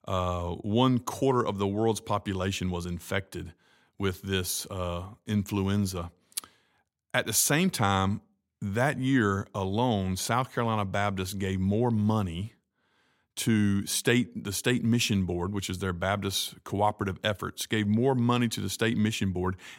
Uh, one quarter of the world's population was infected with this uh, influenza. At the same time, that year alone, South Carolina Baptists gave more money. To state, the state mission board, which is their Baptist cooperative efforts, gave more money to the state mission board